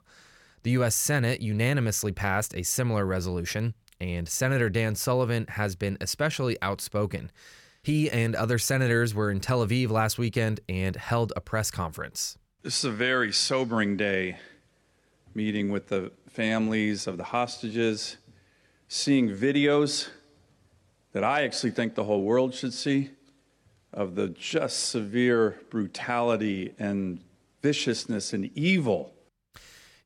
The US Senate unanimously passed a similar resolution, and Senator Dan Sullivan has been especially outspoken. He and other senators were in Tel Aviv last weekend and held a press conference. This is a very sobering day, meeting with the families of the hostages, seeing videos that I actually think the whole world should see of the just severe brutality and viciousness and evil.